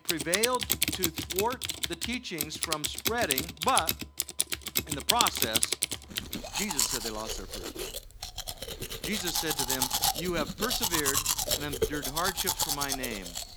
prevailed to thwart the teachings from spreading but in the process jesus said they lost their first love jesus said to them you have persevered and endured hardships for my name